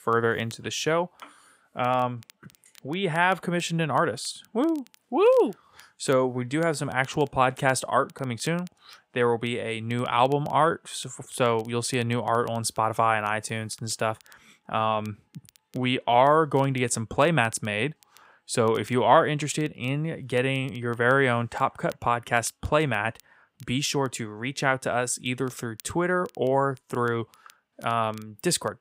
further into the show. Um we have commissioned an artist woo woo so we do have some actual podcast art coming soon there will be a new album art so you'll see a new art on spotify and itunes and stuff um, we are going to get some playmats made so if you are interested in getting your very own top cut podcast playmat be sure to reach out to us either through twitter or through um, discord